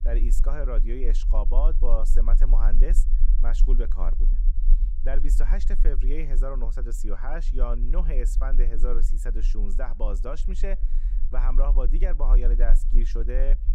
در ایستگاه رادیوی اشقاباد با سمت مهندس مشغول به کار بوده. در 28 فوریه 1938 یا 9 اسفند 1316 بازداشت میشه و همراه با دیگر هایان دستگیر شده